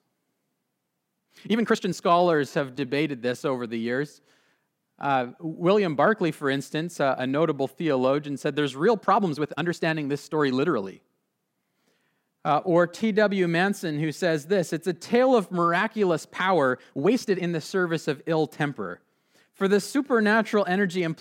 Even Christian scholars have debated this over the years. Uh, William Barclay, for instance, a notable theologian, said there's real problems with understanding this story literally. Uh, or T.W. Manson, who says this it's a tale of miraculous power wasted in the service of ill temper. For the supernatural energy